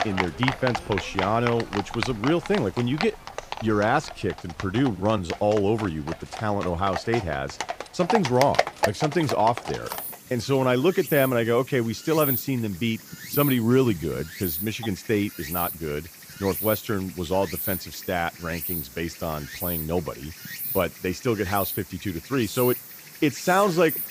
in their defense pochiano which was a real thing like when you get your ass kicked and purdue runs all over you with the talent ohio state has something's wrong like something's off there and so when i look at them and i go okay we still haven't seen them beat somebody really good because michigan state is not good northwestern was all defensive stat rankings based on playing nobody but they still get housed fifty two to three. So it it sounds like